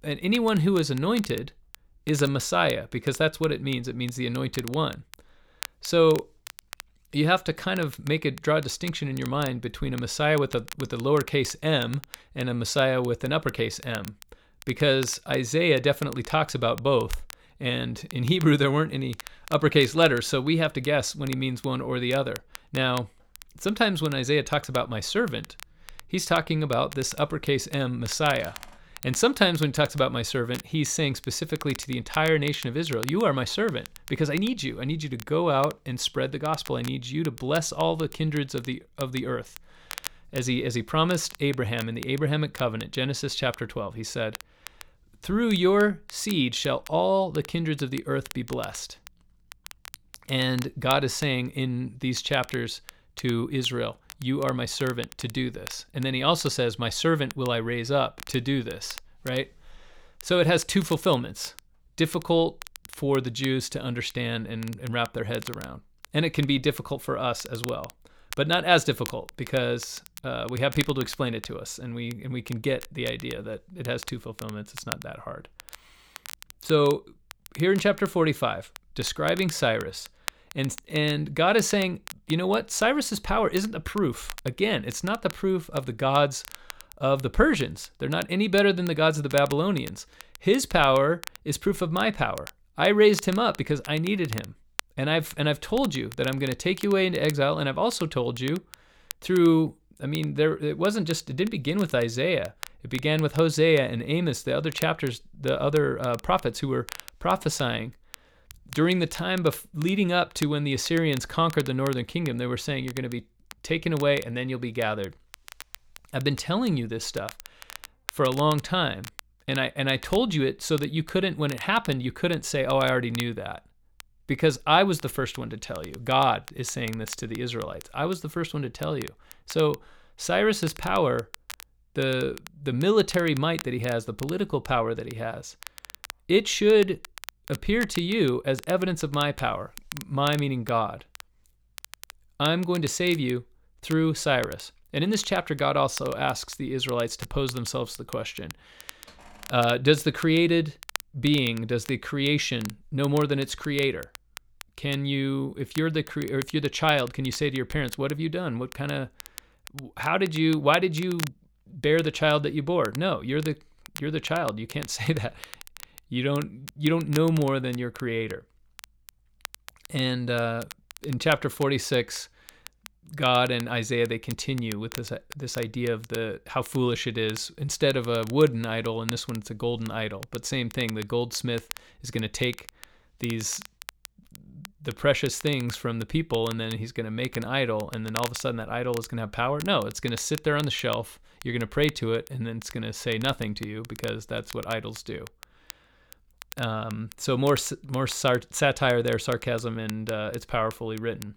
and anyone who is anointed is a Messiah because that's what it means. It means the anointed one. So, you have to kind of make a draw a distinction in your mind between a messiah with a with a lowercase m and a messiah with an uppercase m because isaiah definitely talks about both and in hebrew there weren't any uppercase letters so we have to guess when he means one or the other now sometimes when isaiah talks about my servant he's talking about this uppercase m messiah and sometimes when he talks about my servant he's saying specifically to the entire nation of israel you are my servant because i need you i need you to go out and spread the gospel i need you to bless all the kindreds of the, of the earth as he as he promised abraham in the abrahamic covenant genesis chapter 12 he said through your seed shall all the kindreds of the earth be blessed and god is saying in these chapters to israel you are my servant to do this, and then he also says, "My servant will I raise up to do this." Right? So it has two fulfillments, difficult for the Jews to understand and, and wrap their heads around, and it can be difficult for us as well, but not as difficult because uh, we have people to explain it to us, and we and we can get the idea that it has two fulfillments. It's not that hard. So here in chapter forty-five, describing Cyrus, and and God is saying. You know what Cyrus's power isn't a proof again it's not the proof of the gods of the Persians they're not any better than the gods of the Babylonians his power is proof of my power I raised him up because I needed him and I've and I've told you that I'm going to take you away into exile and I've also told you through I mean there it wasn't just it didn't begin with Isaiah it began with Hosea and Amos the other chapters the other uh, prophets who were prophesying during the time leading up to when the assyrians conquered the northern kingdom they were saying you're going to be taken away and then you'll be gathered i've been telling you this stuff for a long time and i and i told you it so that you couldn't when it happened you couldn't say oh i already knew that because i was the first one to tell you god is saying this to the israelites i was the first one to tell you so cyrus's power the the military might that he has the political power that he has it should Appear to you as evidence of my power, my meaning God. I'm going to save you through Cyrus. And in this chapter, God also asks the Israelites to pose themselves the question: uh, Does the created being, does the creation know more than its creator? Can you, if you're the, cre- or if you're the child, can you say to your parents, what have you done? What kind of, how did you, why did you bear the child that you bore? No, you're the, you're the child. You can't say that. You don't you don't know more than your creator and uh, in chapter 46 God and Isaiah they continue with this this idea of the how foolish it is instead of a wooden idol and this one it's a golden idol but same thing the goldsmith is going to take these the precious things from the people and then he's going to make an idol and then all of a sudden that idol is going to have power no it's going to sit there on the shelf you're going to pray to it and then it's going to say nothing to you because that's what idols do um, so more more sar- satire there, sarcasm, and uh, it's powerfully written.